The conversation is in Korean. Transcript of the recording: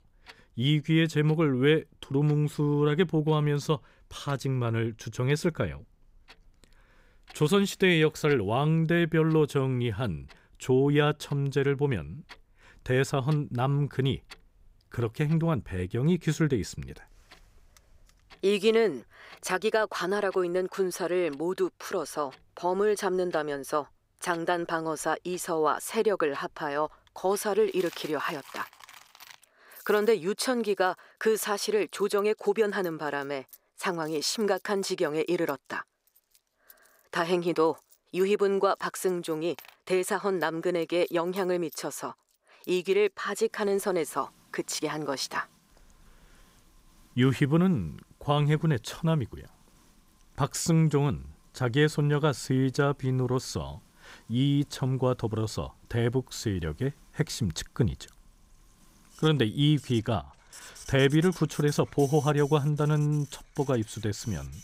이귀의 제목을 왜 두루뭉술하게 보고하면서 파직만을 추청했을까요? 조선시대의 역사를 왕대별로 정리한 조야첨제를 보면 대사헌 남근이 그렇게 행동한 배경이 기술돼 있습니다. 이귀는 자기가 관할하고 있는 군사를 모두 풀어서 범을 잡는다면서 장단방어사 이서와 세력을 합하여 거사를 일으키려 하였다. 그런데 유천기가 그 사실을 조정에 고변하는 바람에 상황이 심각한 지경에 이르렀다. 다행히도 유희분과 박승종이 대사헌 남근에게 영향을 미쳐서 이귀를 파직하는 선에서 그치게 한 것이다. 유희분은 광해군의 처남이고요, 박승종은 자기의 손녀가 스이자빈으로서 이첨과 더불어서 대북 세력의 핵심 측근이죠. 그런데 이 귀가 대비를 구출해서 보호하려고 한다는 첩보가 입수됐으면